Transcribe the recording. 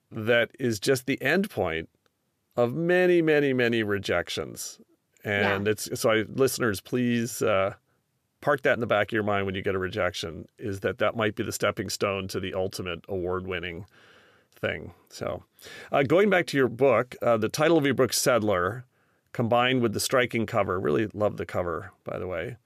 that is just the end point. Of many, many, many rejections, and yeah. it's so. I, listeners, please uh, park that in the back of your mind when you get a rejection. Is that that might be the stepping stone to the ultimate award-winning thing? So, uh, going back to your book, uh, the title of your book, Settler, combined with the striking cover, really love the cover by the way,